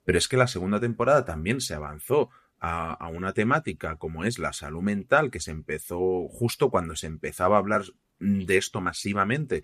pero es que la segunda temporada también se avanzó a, a una temática como es la salud mental que se empezó justo cuando se empezaba a hablar de esto masivamente,